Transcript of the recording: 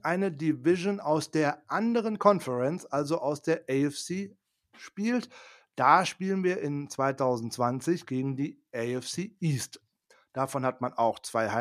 eine Division aus der anderen Conference, also aus der AFC spielt. Da spielen wir in 2020 gegen die AFC East. Davon hat man auch zwei